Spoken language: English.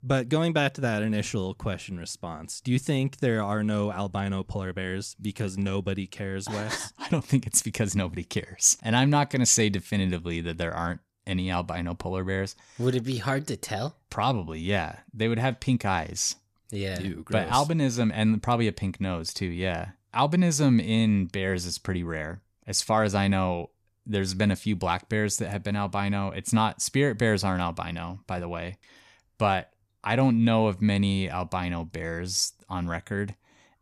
But going back to that initial question response, do you think there are no albino polar bears because nobody cares, Wes? I don't think it's because nobody cares. And I'm not gonna say definitively that there aren't any albino polar bears. Would it be hard to tell? Probably, yeah. They would have pink eyes. Yeah. Ew, but albinism and probably a pink nose too, yeah. Albinism in bears is pretty rare. As far as I know, there's been a few black bears that have been albino. It's not, spirit bears aren't albino, by the way, but I don't know of many albino bears on record.